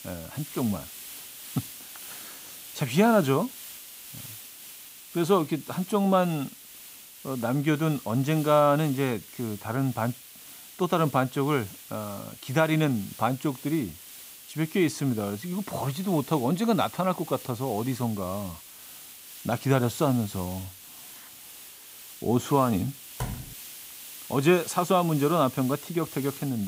한쪽만 참 희한하죠. 그래서 이렇게 한쪽만 남겨둔 언젠가는 이제 그 다른 반또 다른 반쪽을 기다리는 반쪽들이 집에 꽤 있습니다. 그래서 이거 버리지도 못하고 언젠가 나타날 것 같아서 어디선가 나 기다렸어 하면서. 오수아 님. 어제 사소한 문제로 남편과